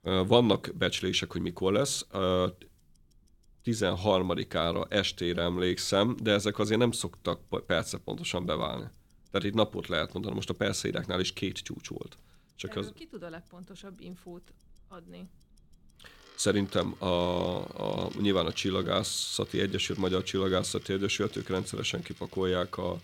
Vannak becslések, hogy mikor lesz. A 13-ára estére emlékszem, de ezek azért nem szoktak perce pontosan beválni. Tehát itt napot lehet mondani, most a perszédáknál is két csúcs volt. Csak ez... ki tud a legpontosabb infót adni? Szerintem a, a, nyilván a Csillagászati Egyesület, Magyar Csillagászati Egyesület, ők rendszeresen kipakolják a,